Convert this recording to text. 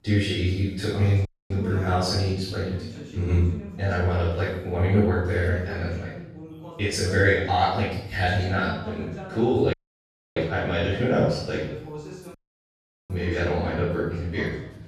douchey, he took me in the brew house and he explained it to me. Mm-hmm. And I wound up like wanting to work there. And then, like, it's a very odd, like, had he not been cool, like, I might have, who knows, like, maybe I don't wind up working in beer